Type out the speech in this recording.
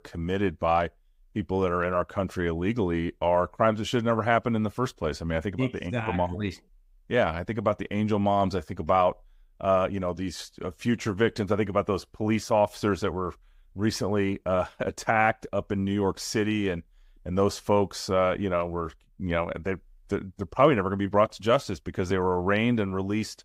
committed by people that are in our country illegally are crimes that should never happen in the first place. I mean, I think about exactly. the angel moms. Yeah. I think about the angel moms. I think about, uh, you know, these uh, future victims. I think about those police officers that were recently uh, attacked up in New York City. And, and those folks, uh, you know, were, you know, they, they're probably never going to be brought to justice because they were arraigned and released